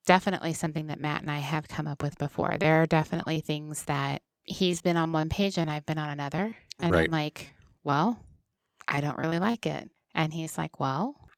definitely something that Matt and I have come up with before. There are definitely things that he's been on one page and I've been on another. And right. I'm like, well, I don't really like it. And he's like, well,